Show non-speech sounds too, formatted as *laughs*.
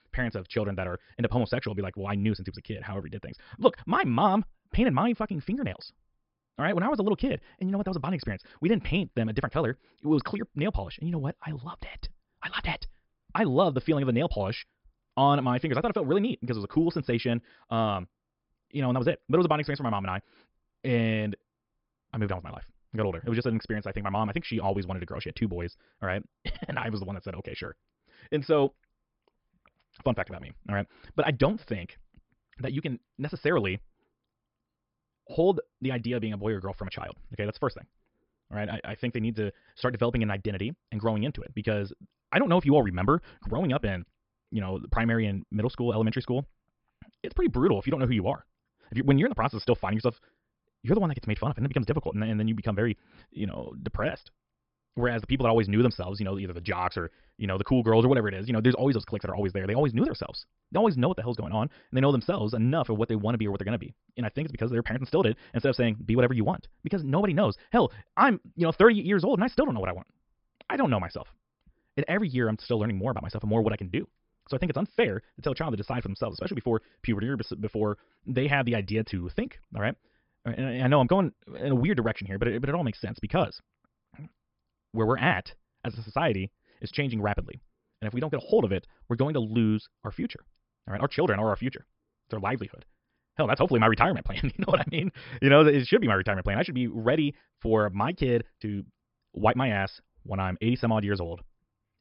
parents of children that are end up homosexual and be like well i knew since he was a kid however he did things look my mom painted my fucking fingernails all right when i was a little kid and you know what that was a bonding experience we didn't paint them a different color it was clear nail polish. And you know what? I loved it. I loved it. I loved the feeling of the nail polish on my fingers. I thought it felt really neat because it was a cool sensation. Um, you know, and that was it. But it was a bonding experience for my mom and I. And I moved on with my life. I got older. It was just an experience that I think my mom, I think she always wanted a girl. She had two boys, all right. And I was the one that said, okay, sure. And so, fun fact about me. All right. But I don't think that you can necessarily hold the idea of being a boy or girl from a child. Okay. That's the first thing. All right. I, I think they need to start developing an identity and growing into it because. I don't know if you all remember growing up in you know primary and middle school elementary school. It's pretty brutal if you don't know who you are. If you when you're in the process of still finding yourself you're the one that gets made fun of and it becomes difficult and and then you become very you know depressed. Whereas the people that always knew themselves, you know, either the jocks or you know the cool girls or whatever it is you know there's always those cliques that are always there they always knew themselves they always know what the hell's going on and they know themselves enough of what they want to be or what they're going to be and i think it's because their parents instilled it instead of saying be whatever you want because nobody knows hell i'm you know 30 years old and i still don't know what i want i don't know myself and every year i'm still learning more about myself and more what i can do so, I think it's unfair to tell a child to decide for themselves, especially before puberty or before they have the idea to think. All right. All right and I know I'm going in a weird direction here, but it, but it all makes sense because where we're at as a society is changing rapidly. And if we don't get a hold of it, we're going to lose our future. All right. Our children are our future. It's our livelihood. Hell, that's hopefully my retirement plan. *laughs* you know what I mean? You know, it should be my retirement plan. I should be ready for my kid to wipe my ass when I'm 80-some odd years old,